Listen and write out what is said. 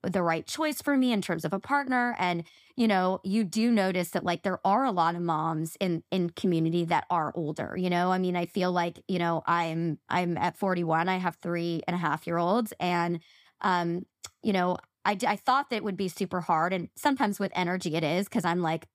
the right choice for me in terms of a partner and you know you do notice that like there are a lot of moms in in community that are older you know i mean i feel like you know i'm i'm at 41 i have three and a half year olds and um you know i i thought that it would be super hard and sometimes with energy it is because i'm like